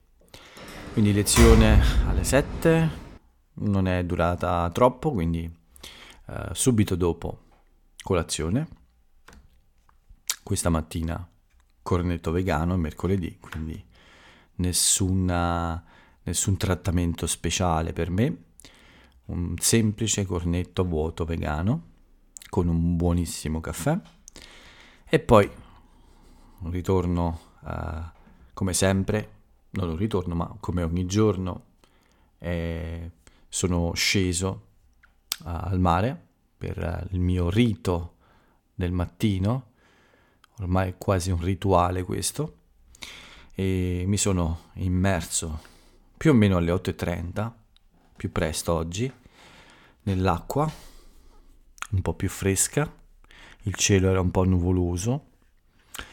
quindi lezione alle 7, non è durata troppo. Quindi, eh, subito dopo colazione. Questa mattina, cornetto vegano, mercoledì. Quindi, nessuna, nessun trattamento speciale per me. Un semplice cornetto vuoto vegano, con un buonissimo caffè. E poi, un ritorno eh, come sempre non un ritorno ma come ogni giorno eh, sono sceso al mare per il mio rito del mattino ormai è quasi un rituale questo e mi sono immerso più o meno alle 8.30 più presto oggi nell'acqua un po' più fresca il cielo era un po' nuvoloso